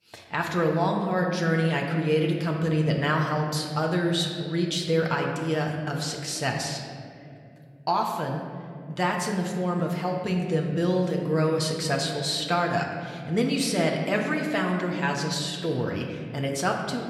After a long, hard journey, I created a company that now helps others reach their idea of success. Often, that's in the form of helping them build and grow a successful startup. And then you said, every founder has a story, and it's up to